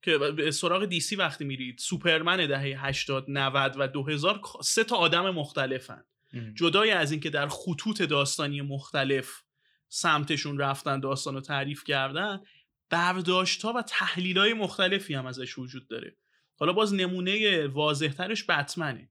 که سراغ دی سی وقتی میرید سوپرمن دهه 80 90 و 2000 سه تا آدم مختلفن جدای از اینکه در خطوط داستانی مختلف سمتشون رفتن داستان تعریف کردن برداشت ها و تحلیل های مختلفی هم ازش وجود داره حالا باز نمونه واضح ترش بتمنه